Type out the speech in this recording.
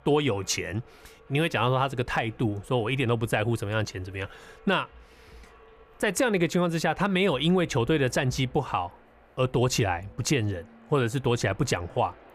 多有钱。你会讲到说他这个态度，说我一点都不在乎什么样的钱怎么样。那在这样的一个情况之下，他没有因为球队的战绩不好而躲起来不见人，或者是躲起来不讲话